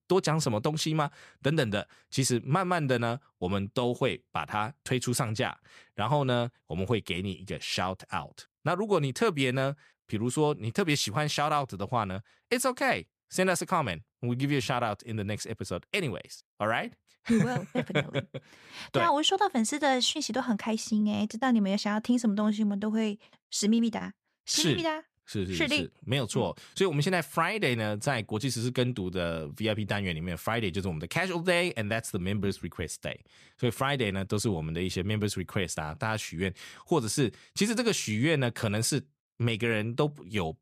多讲什么东西吗？等等的，其实慢慢的呢，我们都会把它推出上架，然后呢，我们会给你一个 shout out。那如果你特别呢，比如说你特别喜欢 shout out 的话呢，it's okay，send us a comment。We'll give you a shout out in the next episode anyways. Alright? We will, definitely. <对啊,音> 我们收到粉丝的讯息都很开心耶。直到你们想要听什么东西,我们都会使命力的啊。是,没有错。所以我们现在Friday呢,在国际时事耕读的VIP单元里面, Friday就是我们的Casual Day, and that's the Members' Request Day. 所以Friday呢,都是我们的一些Members' Request啊,大家许愿。或者是,其实这个许愿呢,可能是, 每个人都有